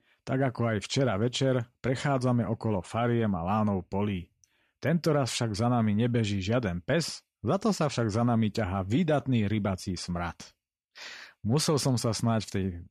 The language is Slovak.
tak ako aj včera večer, prechádzame okolo fariem a lánov polí. Tentoraz však za nami nebeží žiaden pes, za to sa však za nami ťaha výdatný rybací smrad. Musel som sa snáď v tej